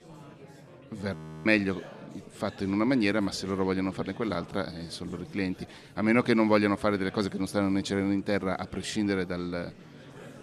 verrebbe meglio fatto in una maniera, ma se loro vogliono farne quell'altra, eh, sono loro i clienti. A meno che non vogliano fare delle cose che non stanno né c'erano in terra, a prescindere dal,